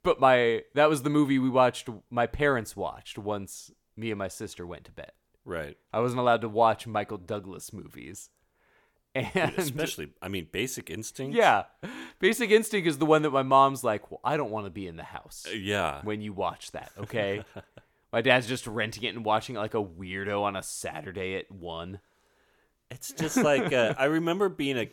but my, that was the movie we watched, my parents watched once me and my sister went to bed. Right. I wasn't allowed to watch Michael Douglas movies. And especially, I mean Basic Instinct. Yeah. Basic Instinct is the one that my mom's like, well, "I don't want to be in the house." Uh, yeah. When you watch that, okay? my dad's just renting it and watching it like a weirdo on a Saturday at 1. It's just like uh, I remember being a